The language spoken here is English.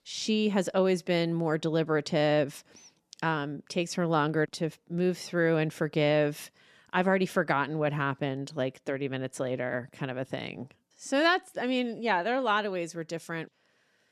She has always been more deliberative; um, takes her longer to move through and forgive. I've already forgotten what happened, like thirty minutes later, kind of a thing. So that's, I mean, yeah, there are a lot of ways we're different.